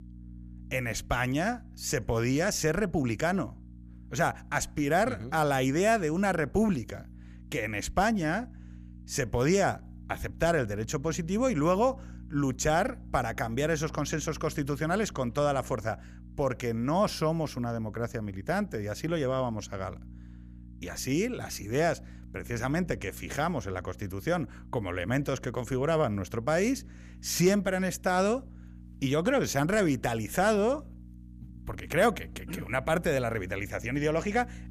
En España se podía ser republicano. O sea, aspirar uh-huh. a la idea de una república que en España se podía aceptar el derecho positivo y luego luchar para cambiar esos consensos constitucionales con toda la fuerza, porque no somos una democracia militante y así lo llevábamos a gala. Y así las ideas, precisamente, que fijamos en la Constitución como elementos que configuraban nuestro país, siempre han estado y yo creo que se han revitalizado, porque creo que, que, que una parte de la revitalización ideológica